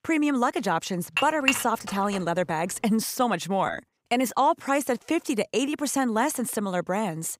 premium luggage options, buttery soft Italian leather bags, and so much more. And is all priced at fifty to eighty percent less than similar brands.